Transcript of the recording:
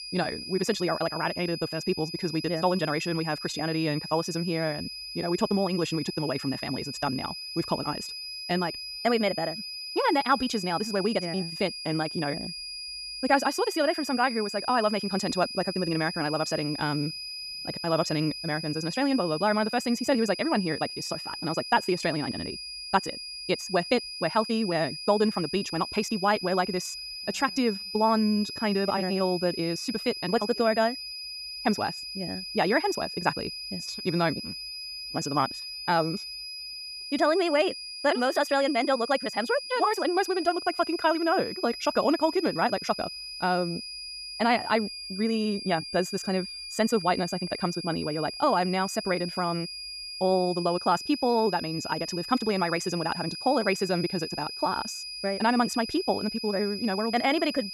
you know, we've essentially er- like eradicated the first peoples because we did yeah. the stolen generation. We have Christianity and Catholicism here, and. You know, we taught them all English and we took them away from their families. It's done now. We've colonized, and like, and we've made it better. Yeah, and they're our beaches now. This is where we get yeah. to be fit and like, you know, yeah. like I, was, I saw this the other day from some guy who was like, "Oh, I love making content to up, like I've been living in America and I love upsetting, um like, I love upsetting Americans as an Australian." Blah, blah blah blah. And one of the first things he said he was like, "Everyone here like is so fat," and I was like, "That's the Australian identity. That's it." It's we're fit, we're healthy, we're golden from the beach, we're not pasty white, we're like this attractive blonde kind of ideal that is super fit and what's the Thor guy? Hemsworth. Yeah. Yeah, you're a Hemsworth, exactly. Yes. Even though most of them aren't. Um, You're telling me, wait. But most Australian men don't look like Chris Hemsworth? Yeah, Morris, and most women don't look like fucking Kylie Minogue. Like, shocker. Or Nicole Kidman, right? Like, shocker. Um, and I, I really, yeah, there's this kind of sense of whiteness, I think, that comes with money where you're like, oh, I'm now separated from all the lower class people. That means I get to live comfortably in my racism without having to call it racism because it's about class. Right. And I'm amongst my people and the people, they were, you know, were all. And doing, anybody could